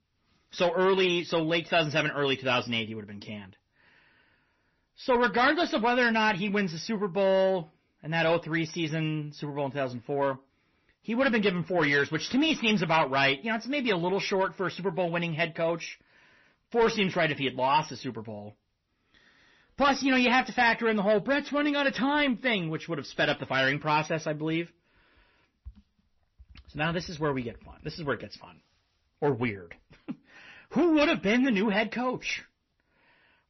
so early so late 2007 early 2008 he would have been canned so regardless of whether or not he wins the super bowl in that 03 season super bowl in 2004 he would have been given four years which to me seems about right you know it's maybe a little short for a super bowl winning head coach four seems right if he had lost the super bowl plus you know you have to factor in the whole brett's running out of time thing which would have sped up the firing process i believe so now this is where we get fun. This is where it gets fun or weird. Who would have been the new head coach?